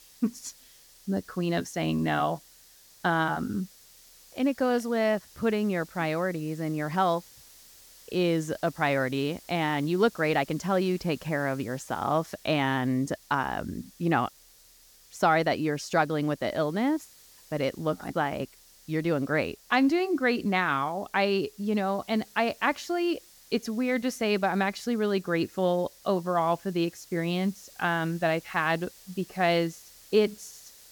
I'm the queen of saying no um, and it goes with putting your priorities and your health is a priority and you look great i can tell you take care of yourself and um, you know sorry that you're struggling with the illness but it looks like you're doing great i'm doing great now i you know and i actually it's weird to say but i'm actually really grateful overall for the experience um, that i've had because it's